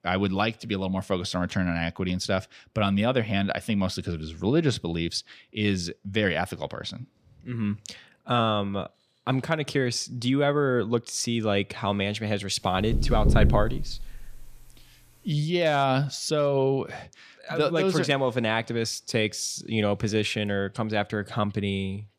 I would like to be a little more focused on return on equity and stuff. But on the other hand, I think mostly because of his religious beliefs, is very ethical person. Mm-hmm. Um, I'm kind of curious. Do you ever look to see like how management has responded to outside parties? Yeah. So, th- would, like for are, example, if an activist takes you know a position or comes after a company,